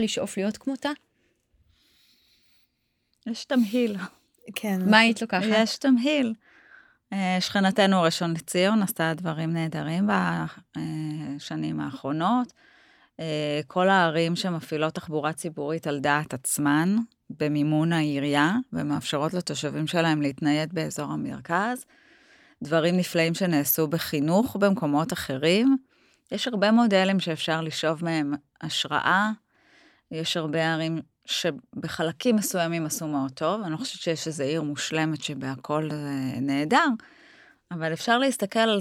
לשאוף להיות כמותה? יש תמהיל. כן. מה היית לוקחת? יש תמהיל. שכנתנו ראשון לציון עשתה דברים נהדרים בשנים האחרונות. כל הערים שמפעילות תחבורה ציבורית על דעת עצמן, במימון העירייה, ומאפשרות לתושבים שלהם להתנייד באזור המרכז. דברים נפלאים שנעשו בחינוך במקומות אחרים. יש הרבה מודלים שאפשר לשאוב מהם השראה. יש הרבה ערים שבחלקים מסוימים עשו מאוד טוב, ש... אני לא חושבת שיש איזו עיר מושלמת שבה זה נהדר, אבל אפשר להסתכל על